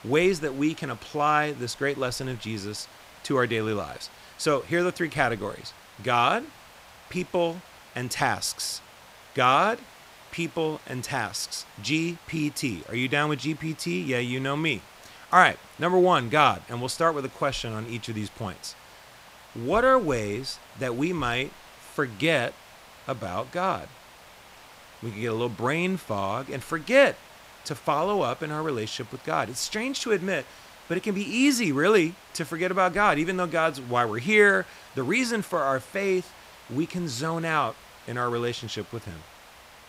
ways that we can apply this great lesson of Jesus to our daily lives. So here are the three categories: God, people and tasks. God, people and tasks. GPT. Are you down with GPT? Yeah, you know me. All right, number 1, God. And we'll start with a question on each of these points. What are ways that we might forget about God? We can get a little brain fog and forget to follow up in our relationship with God. It's strange to admit, but it can be easy, really, to forget about God even though God's why we're here, the reason for our faith, we can zone out in our relationship with him.